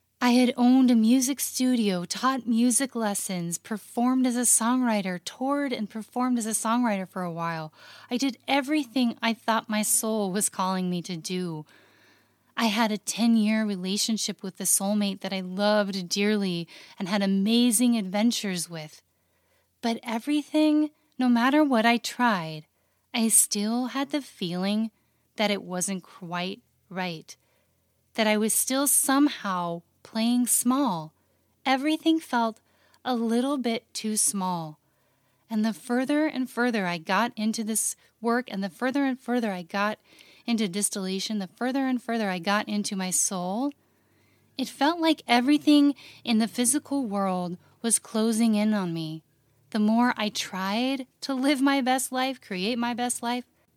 I had owned a music studio, taught music lessons, performed as a songwriter, toured and performed as a songwriter for a while. I did everything I thought my soul was calling me to do. I had a 10 year relationship with a soulmate that I loved dearly and had amazing adventures with. But everything, no matter what I tried, I still had the feeling that it wasn't quite right, that I was still somehow. Playing small. Everything felt a little bit too small. And the further and further I got into this work, and the further and further I got into distillation, the further and further I got into my soul, it felt like everything in the physical world was closing in on me. The more I tried to live my best life, create my best life,